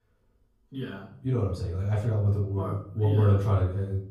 yeah you know what i'm saying like i forgot what the word, or, what yeah. word i'm trying to